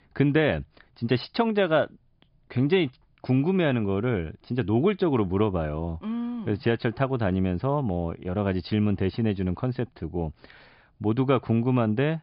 근데 진짜 시청자가 굉장히 궁금해하는 거를 진짜 노골적으로 물어봐요. 음. 그래서 지하철 타고 다니면서 뭐 여러 가지 질문 대신해주는 컨셉트고 모두가 궁금한데